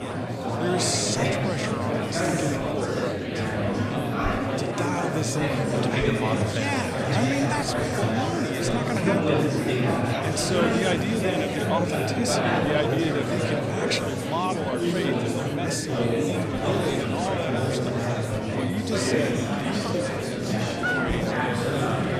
there's such pressure on us to get it quote right. Um to dial this in and to, to be ha- the model family. Yeah, I mean, that's baloney. It's not going to happen. And so the idea then of the authenticity, the idea that we can actually model our faith in the messy and in the good and all that other stuff. What you just said was beautifully, beautifully phrased. And um,